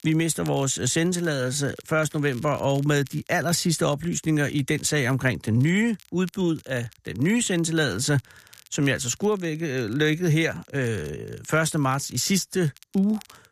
Vi mister vores sendtilladelse 1. november, og med de allersidste oplysninger i den sag omkring det nye udbud af den nye sendtilladelse, som jeg altså skulle have her øh, 1. marts i sidste uge,